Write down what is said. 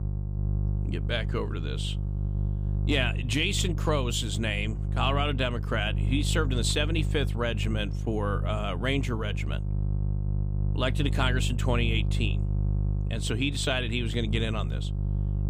me get back over to this Yeah, Jason Crow is his name, Colorado Democrat. He served in the seventy fifth Regiment for uh, Ranger Regiment. Elected to Congress in twenty eighteen, and so he decided he was going to get in on this,